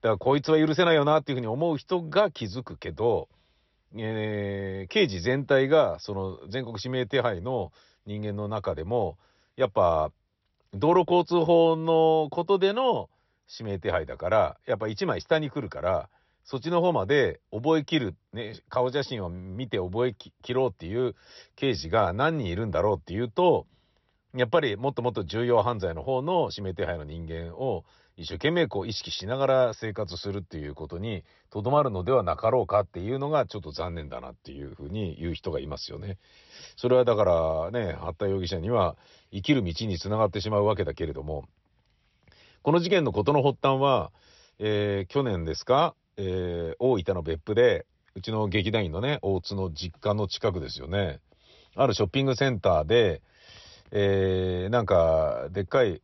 だからこいつは許せないよなっていうふうに思う人が気づくけど。えー、刑事全体がその全国指名手配の人間の中でもやっぱ道路交通法のことでの指名手配だからやっぱ一枚下に来るからそっちの方まで覚えきるね顔写真を見て覚えきろうっていう刑事が何人いるんだろうっていうとやっぱりもっともっと重要犯罪の方の指名手配の人間を一生懸命こう意識しながら生活するっていうことにとどまるのではなかろうかっていうのがちょっと残念だなっていうふうに言う人がいますよね。それはだからね、八田容疑者には生きる道につながってしまうわけだけれども、この事件のことの発端は、えー、去年ですか、えー、大分の別府で、うちの劇団員のね、大津の実家の近くですよね。あるショッピングセンターで、えー、なんか、でっかい、